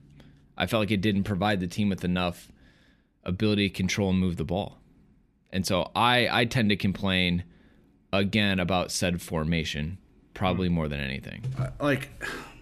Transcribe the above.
I felt like it didn't provide the team with enough ability to control and move the ball, and so I I tend to complain again about said formation. Probably more than anything.